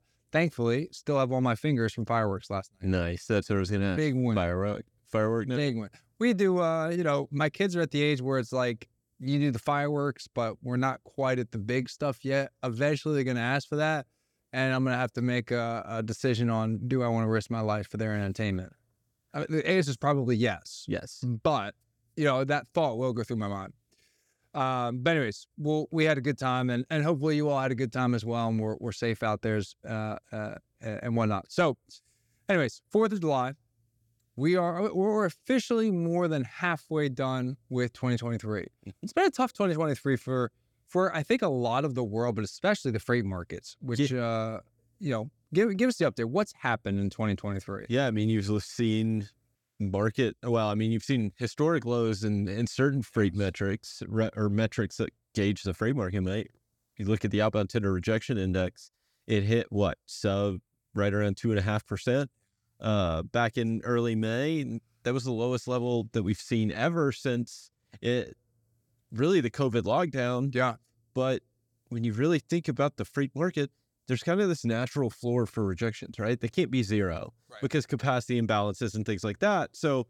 thankfully, still have all my fingers from fireworks last night. Nice. That's what I was gonna ask. Big one. Firework. Firework Big one we do uh, you know my kids are at the age where it's like you do the fireworks but we're not quite at the big stuff yet eventually they're going to ask for that and i'm going to have to make a, a decision on do i want to risk my life for their entertainment I mean, the answer is probably yes yes but you know that thought will go through my mind um, but anyways well we had a good time and, and hopefully you all had a good time as well and we're, we're safe out there uh, uh, and whatnot so anyways fourth of july we are we officially more than halfway done with 2023. It's been a tough 2023 for for I think a lot of the world, but especially the freight markets. Which yeah. uh, you know, give, give us the update. What's happened in 2023? Yeah, I mean you've seen market. Well, I mean you've seen historic lows in, in certain freight metrics or metrics that gauge the freight market. Right. Mean, you look at the outbound tender rejection index. It hit what sub right around two and a half percent. Uh back in early May, that was the lowest level that we've seen ever since it really the COVID lockdown. yeah, but when you really think about the freight market, there's kind of this natural floor for rejections, right? They can't be zero right. because capacity imbalances and things like that. So